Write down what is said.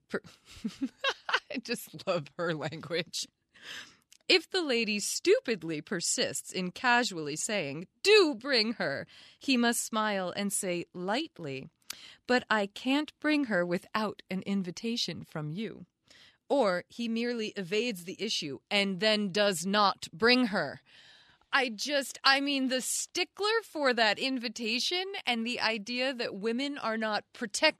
per- just love her language—if the lady stupidly persists in casually saying, "Do bring her," he must smile and say lightly, "But I can't bring her without an invitation from you." Or he merely evades the issue and then does not bring her. I just, I mean, the stickler for that invitation and the idea that women are not